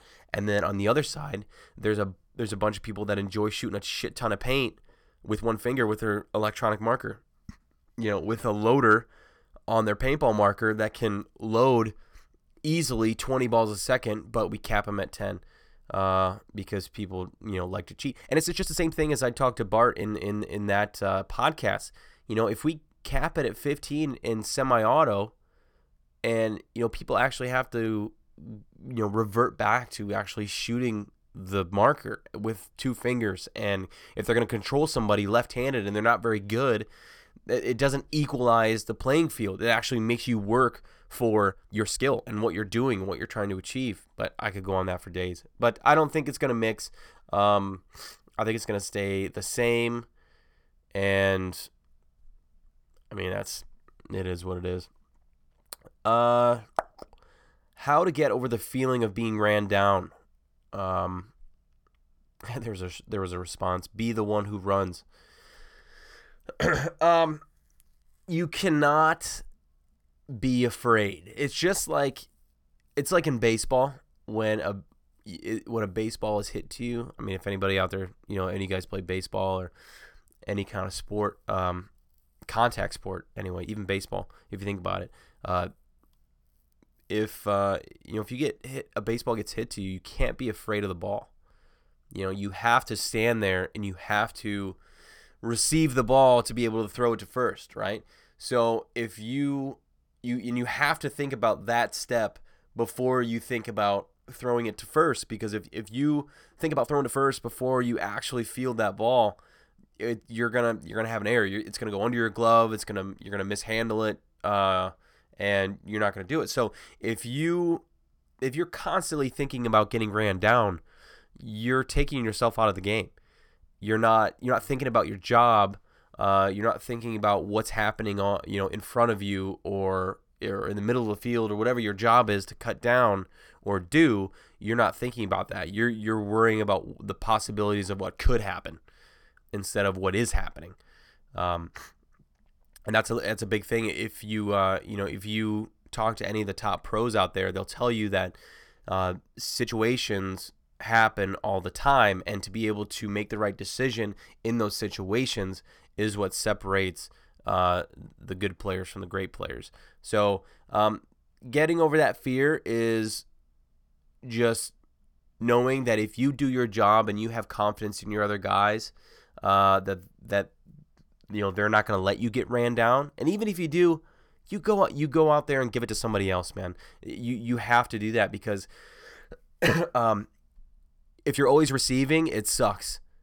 And then on the other side, there's a there's a bunch of people that enjoy shooting a shit ton of paint with one finger with their electronic marker. You know, with a loader. On their paintball marker that can load easily 20 balls a second, but we cap them at 10 uh, because people, you know, like to cheat. And it's it's just the same thing as I talked to Bart in in in that uh, podcast. You know, if we cap it at 15 in semi-auto, and you know, people actually have to, you know, revert back to actually shooting the marker with two fingers. And if they're going to control somebody left-handed and they're not very good. It doesn't equalize the playing field. It actually makes you work for your skill and what you're doing, what you're trying to achieve. but I could go on that for days, but I don't think it's gonna mix, um, I think it's gonna stay the same and I mean that's it is what it is. Uh how to get over the feeling of being ran down? Um, there's there was a response. be the one who runs. um, you cannot be afraid. It's just like, it's like in baseball when a it, when a baseball is hit to you. I mean, if anybody out there, you know, any guys play baseball or any kind of sport, um, contact sport anyway, even baseball. If you think about it, uh, if uh, you know if you get hit, a baseball gets hit to you. You can't be afraid of the ball. You know, you have to stand there and you have to receive the ball to be able to throw it to first right so if you you and you have to think about that step before you think about throwing it to first because if, if you think about throwing to first before you actually field that ball it, you're gonna you're gonna have an error it's gonna go under your glove it's gonna you're gonna mishandle it uh, and you're not gonna do it so if you if you're constantly thinking about getting ran down you're taking yourself out of the game. You're not. You're not thinking about your job. Uh, you're not thinking about what's happening on. You know, in front of you, or, or in the middle of the field, or whatever your job is to cut down or do. You're not thinking about that. You're you're worrying about the possibilities of what could happen instead of what is happening. Um, and that's a that's a big thing. If you uh, you know, if you talk to any of the top pros out there, they'll tell you that uh, situations. Happen all the time, and to be able to make the right decision in those situations is what separates uh, the good players from the great players. So, um, getting over that fear is just knowing that if you do your job and you have confidence in your other guys, uh, that that you know they're not going to let you get ran down. And even if you do, you go out, you go out there and give it to somebody else, man. You you have to do that because. um, if you're always receiving, it sucks.